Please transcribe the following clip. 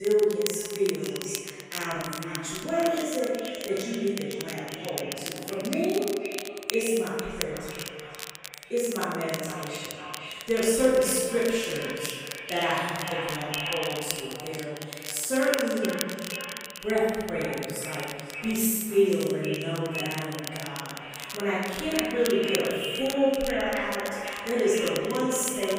feels out of reach, what is it that you need to grab hold to? For me, it's my prayer time, it's my meditation. There are certain scriptures that I have to grab hold to. There are certain Breath prayers, like be still and know that I am God. When I can't really get a full prayer out, that is the one